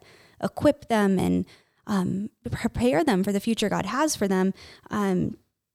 equip them and um, prepare them for the future God has for them. Um,